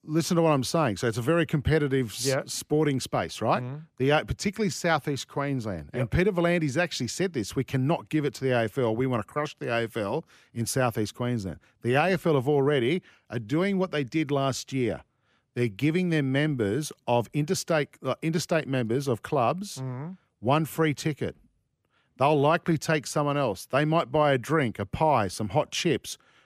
listen to what I'm saying. So it's a very competitive yep. s- sporting space, right? Mm. The particularly Southeast Queensland. Yep. And Peter Volandi's actually said this: we cannot give it to the AFL. We want to crush the AFL in Southeast Queensland. The AFL have already are doing what they did last year. They're giving their members of interstate uh, interstate members of clubs mm. one free ticket. They'll likely take someone else. They might buy a drink, a pie, some hot chips.